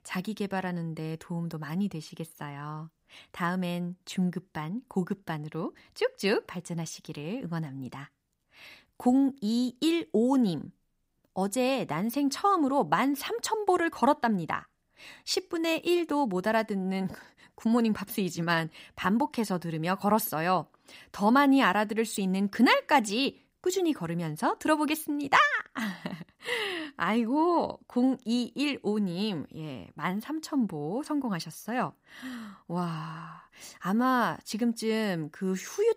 자기 개발하는 데 도움도 많이 되시겠어요. 다음엔 중급반, 고급반으로 쭉쭉 발전하시기를 응원합니다. 0215님. 어제 난생 처음으로 13,000 보를 걸었답니다. 10분의 1도 못 알아듣는 굿모닝 밥스이지만 반복해서 들으며 걸었어요. 더 많이 알아들을 수 있는 그날까지. 꾸준히 걸으면서 들어보겠습니다. 아이고, 0215님, 예, 13,000보 성공하셨어요. 와, 아마 지금쯤 그